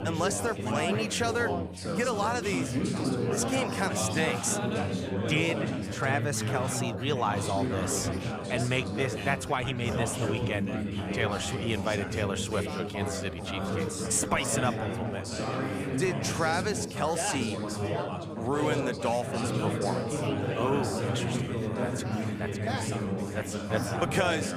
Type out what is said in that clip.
unless they're playing each other, you get a lot of these. This game kind of stinks. Did Travis Kelsey realize all this and make this? That's why he made this the weekend. Taylor, he invited Taylor Swift to a Kansas City Chiefs game. Spice it up a little bit. Did Travis Kelsey ruin the Dolphins' performance? Oh, interesting. Oh, that's. That's good, that's, that's because